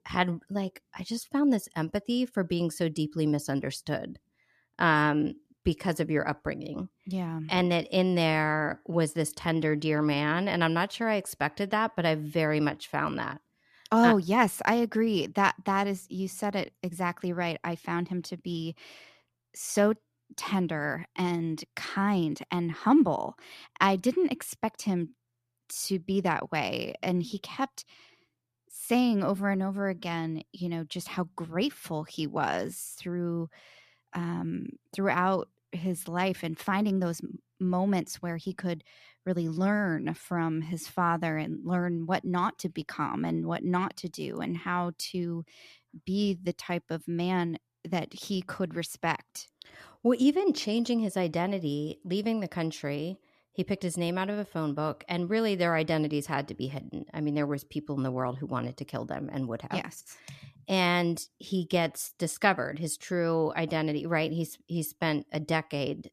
had like i just found this empathy for being so deeply misunderstood um because of your upbringing. Yeah. And that in there was this tender dear man and I'm not sure I expected that but I very much found that. Oh, uh, yes, I agree. That that is you said it exactly right. I found him to be so tender and kind and humble. I didn't expect him to be that way and he kept saying over and over again, you know, just how grateful he was through um throughout his life and finding those moments where he could really learn from his father and learn what not to become and what not to do and how to be the type of man that he could respect. Well, even changing his identity, leaving the country he picked his name out of a phone book and really their identities had to be hidden i mean there was people in the world who wanted to kill them and would have yes and he gets discovered his true identity right he's he spent a decade